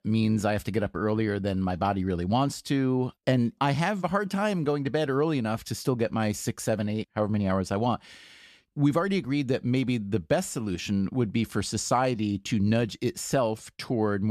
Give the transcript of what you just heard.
means I have to get up earlier than my body really wants to. And I have a hard time going to bed early enough to still get my six, seven, eight, however many hours I want. We've already agreed that maybe the best solution would be for society to nudge itself toward